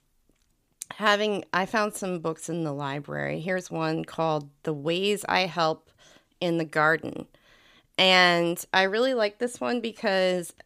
having I found some books in the library. Here's one called "The Ways I Help in the Garden," and I really like this one because